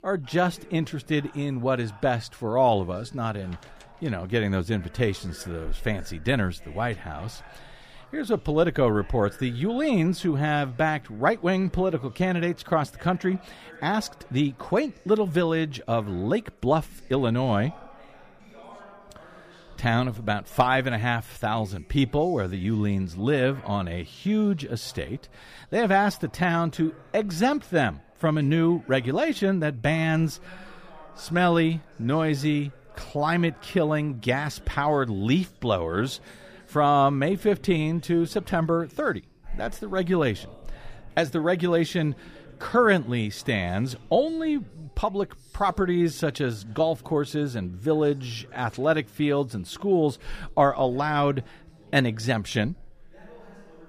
are just interested in what is best for all of us, not in you know getting those invitations to those fancy dinners at the white house here's what politico reports the uleens who have backed right-wing political candidates across the country asked the quaint little village of lake bluff illinois a town of about 5.5 thousand people where the uleens live on a huge estate they have asked the town to exempt them from a new regulation that bans smelly noisy Climate killing gas powered leaf blowers from May 15 to September 30. That's the regulation. As the regulation currently stands, only public properties such as golf courses and village athletic fields and schools are allowed an exemption.